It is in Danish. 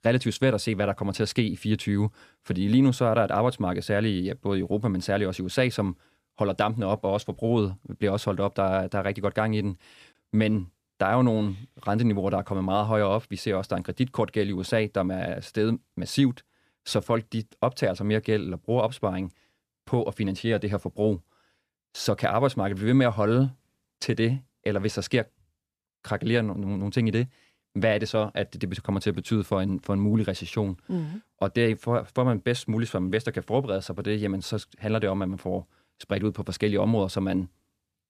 relativt svært at se, hvad der kommer til at ske i 2024. Fordi lige nu så er der et arbejdsmarked, særligt både i Europa, men særligt også i USA, som holder dampene op og også forbruget bliver også holdt op. Der er, der er rigtig godt gang i den. Men der er jo nogle renteniveauer, der er kommet meget højere op. Vi ser også, at der er en kreditkortgæld i USA, der er stedet massivt, så folk de optager sig altså mere gæld eller bruger opsparing på at finansiere det her forbrug så kan arbejdsmarkedet blive ved med at holde til det, eller hvis der sker krakalier nogle nogle ting i det, hvad er det så, at det kommer til at betyde for en, for en mulig recession? Mm-hmm. Og der for får man bedst muligt som man kan forberede sig på det, jamen, så handler det om, at man får spredt ud på forskellige områder, så man kan